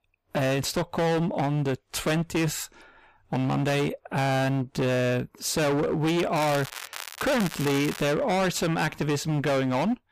uh, in Stockholm on the twentieth, on Monday. And uh, so we are currently. There are some activism going on